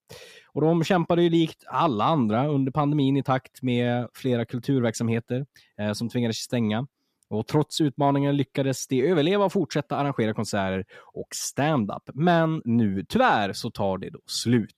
Och de kämpade ju likt alla andra under pandemin i takt med flera kulturverksamheter, eh, som tvingades stänga. Och trots utmaningen lyckades de överleva och fortsätta arrangera konserter och stand-up. Men nu, tyvärr, så tar det då